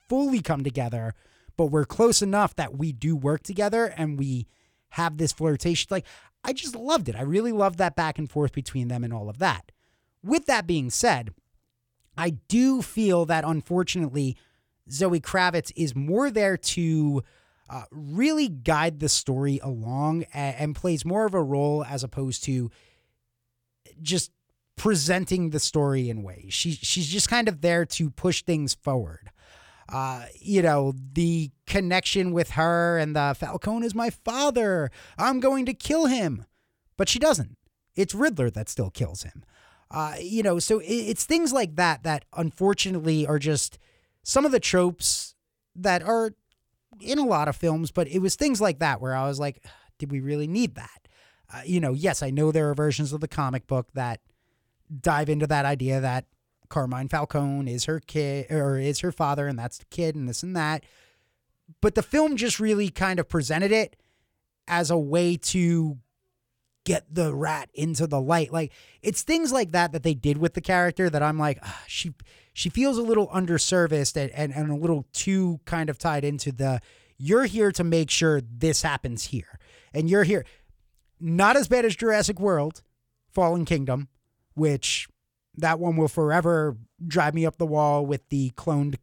fully come together, but we're close enough that we do work together and we have this flirtation. Like I just loved it. I really loved that back and forth between them and all of that. With that being said, I do feel that unfortunately Zoe Kravitz is more there to uh, really guide the story along and, and plays more of a role as opposed to just presenting the story in ways. She she's just kind of there to push things forward. Uh, you know the connection with her and the Falcone is my father. I'm going to kill him, but she doesn't. It's Riddler that still kills him. Uh, you know, so it, it's things like that that unfortunately are just some of the tropes that are. In a lot of films, but it was things like that where I was like, did we really need that? Uh, You know, yes, I know there are versions of the comic book that dive into that idea that Carmine Falcone is her kid or is her father and that's the kid and this and that. But the film just really kind of presented it as a way to. Get the rat into the light, like it's things like that that they did with the character that I'm like, oh, she she feels a little underserviced and, and and a little too kind of tied into the you're here to make sure this happens here and you're here, not as bad as Jurassic World, Fallen Kingdom, which that one will forever drive me up the wall with the cloned